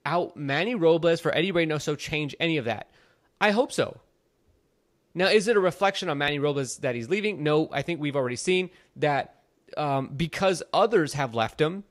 out Manny Robles for Eddie Reynoso change any of that? I hope so. Now, is it a reflection on Manny Robles that he's leaving? No, I think we've already seen that um, because others have left him,